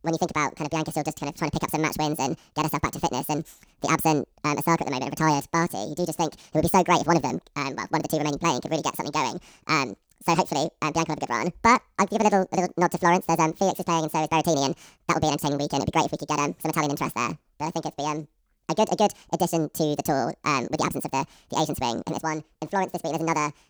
when you think about kind of Bianca still just kind of trying to pick up some match wins and get herself back to fitness and the absent um, Osaka at the moment, and retired Barty. You do just think it would be so great if one of them, um, well, one of the two remaining playing, could really get something going. Um, so hopefully um, Bianca will have a good run. But I'll give a little a little nod to Florence. There's um, Felix is playing and so is Berrettini, and that will be an entertaining weekend. It'd be great if we could get um, some Italian interest there. But I think it'd be... Um, a good a good addition to the tour, um, with the absence of the the Asian swing. I think there's one in Florence this week, and there's another,